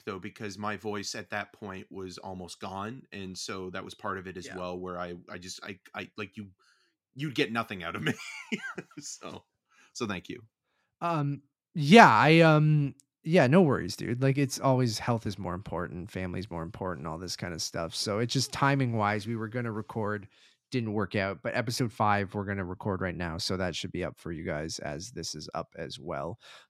though because my voice at that point was almost gone and so that was part of it as yeah. well where i i just i i like you You'd get nothing out of me. so so thank you. Um, yeah, I um yeah, no worries, dude. Like it's always health is more important, family's more important, all this kind of stuff. So it's just timing wise, we were gonna record, didn't work out, but episode five, we're gonna record right now. So that should be up for you guys as this is up as well.